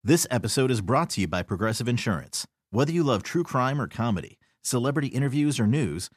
This episode is brought to you by Progressive Insurance. Whether you love true crime or comedy, celebrity interviews or news,